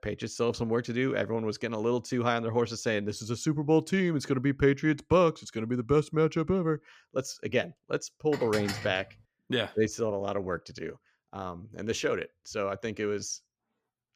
Patriots still have some work to do. Everyone was getting a little too high on their horses, saying this is a Super Bowl team. It's going to be Patriots Bucks. It's going to be the best matchup ever. Let's again, let's pull the reins back. Yeah, they still have a lot of work to do. Um, and this showed it. So I think it was